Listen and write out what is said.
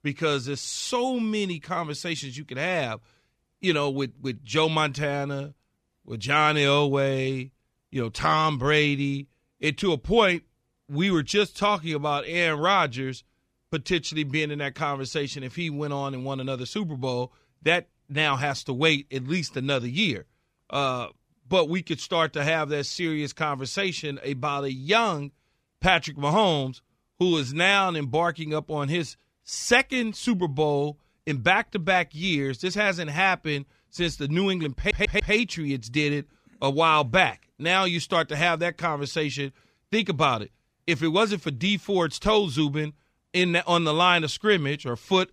because there's so many conversations you could have, you know, with with Joe Montana, with Johnny Oway, you know, Tom Brady, and to a point, we were just talking about Aaron Rodgers potentially being in that conversation if he went on and won another Super Bowl. That now has to wait at least another year. Uh, but we could start to have that serious conversation about a young Patrick Mahomes who is now embarking up on his second Super Bowl in back to back years. This hasn't happened since the New England Patriots did it. A while back, now you start to have that conversation. Think about it: if it wasn't for D. Ford's toe Zubin in the, on the line of scrimmage or foot